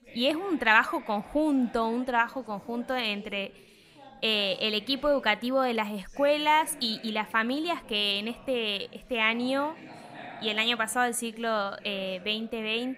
y es un trabajo conjunto, un trabajo conjunto entre eh, el equipo educativo de las escuelas y, y las familias que en este, este año y el año pasado, el ciclo eh,